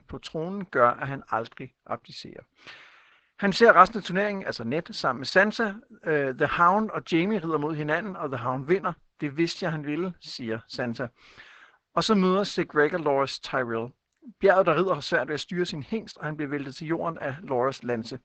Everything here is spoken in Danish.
på tronen gør, at han aldrig abdicerer. Han ser resten af turneringen, altså net, sammen med Sansa. The Hound og Jamie rider mod hinanden, og The Hound vinder. Det vidste jeg, han ville, siger Sansa. Og så møder sig Greger og Lawrence Bjerget, der rider, har svært ved at styre sin hængst, og han bliver væltet til jorden af Loras' Lance.